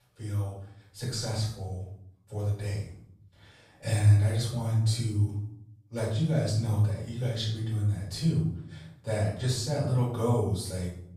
feel successful for the day. And I just wanted to let you guys know that you guys should be doing that too. That just set little goals like